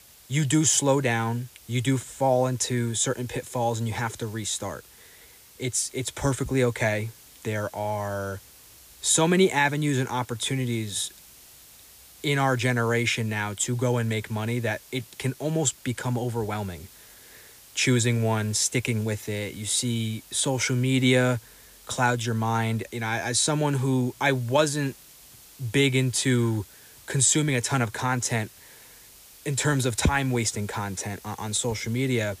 you do slow down, you do fall into certain pitfalls and you have to restart it's It's perfectly okay. There are so many avenues and opportunities in our generation now to go and make money that it can almost become overwhelming. Choosing one, sticking with it. You see, social media clouds your mind. You know, as someone who I wasn't big into consuming a ton of content, in terms of time wasting content on, on social media,